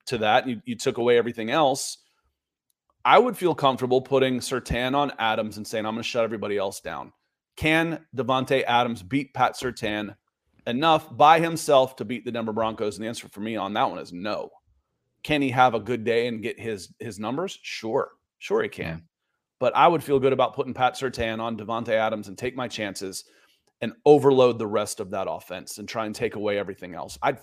to that and you, you took away everything else, I would feel comfortable putting Sertan on Adams and saying I'm going to shut everybody else down. Can Devonte Adams beat Pat Sertan enough by himself to beat the Denver Broncos and the answer for me on that one is no. Can he have a good day and get his his numbers? Sure. Sure he can. Yeah. But I would feel good about putting Pat Sertan on Devonte Adams and take my chances. And overload the rest of that offense and try and take away everything else. I'd